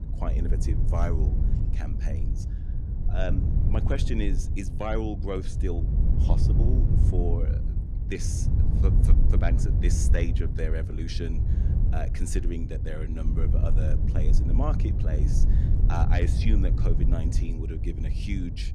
quite innovative viral campaigns. Um, my question is is viral growth still? possible for this for, for for banks at this stage of their evolution uh, considering that there are a number of other players in the marketplace uh, i assume that covid-19 would have given a huge